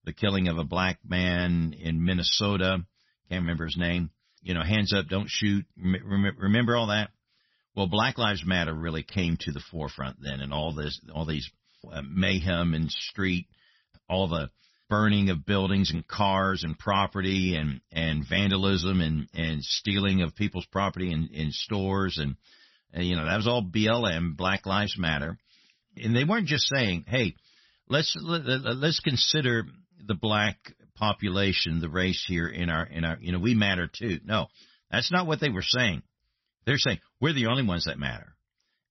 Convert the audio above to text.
the killing of a black man in Minnesota. Can't remember his name. You know, hands up, don't shoot. Remember all that? Well, Black Lives Matter really came to the forefront then, and all this, all these uh, mayhem and street, all the burning of buildings and cars and property and and vandalism and and stealing of people's property in, and, in and stores and you know that was all BLM black lives matter and they weren't just saying hey let's let, let's consider the black population the race here in our in our you know we matter too no that's not what they were saying they're saying we're the only ones that matter